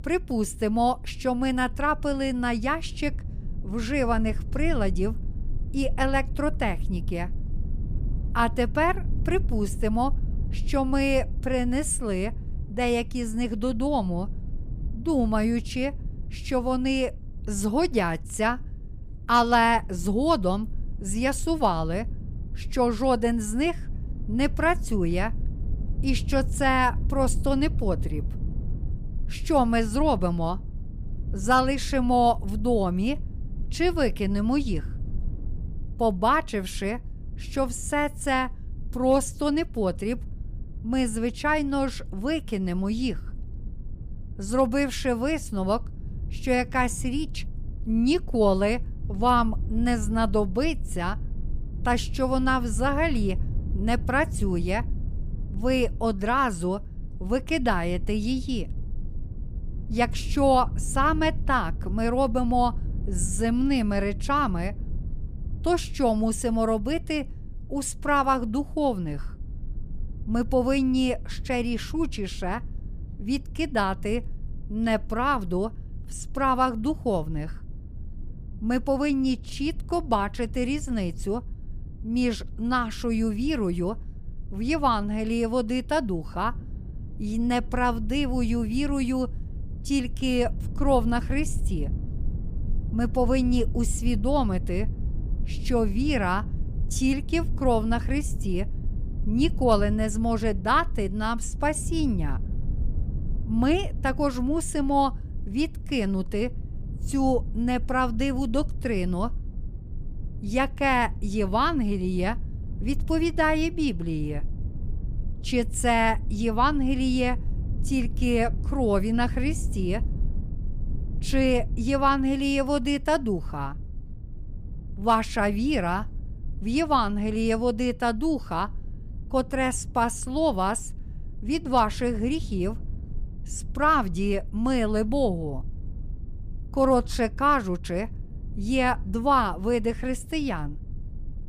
Припустимо, що ми натрапили на ящик. Вживаних приладів і електротехніки. А тепер припустимо, що ми принесли деякі з них додому, думаючи, що вони згодяться, але згодом з'ясували, що жоден з них не працює, і що це просто не потріб. Що ми зробимо? Залишимо в домі. Чи викинемо їх, побачивши, що все це просто не потріб, ми, звичайно ж викинемо їх, зробивши висновок, що якась річ ніколи вам не знадобиться, та що вона взагалі не працює, ви одразу викидаєте її. Якщо саме так ми робимо. З земними речами, то, що мусимо робити у справах духовних. Ми повинні ще рішучіше відкидати неправду в справах духовних. Ми повинні чітко бачити різницю між нашою вірою в Євангелії Води та Духа і неправдивою вірою тільки в кров на Христі. Ми повинні усвідомити, що віра тільки в кров на Христі, ніколи не зможе дати нам спасіння. Ми також мусимо відкинути цю неправдиву доктрину, яке Євангеліє відповідає Біблії? Чи це Євангеліє, тільки крові на Христі? Чи Євангеліє води та духа, ваша віра в Євангеліє води та духа, котре спасло вас від ваших гріхів, справді мили Богу? Коротше кажучи, є два види християн: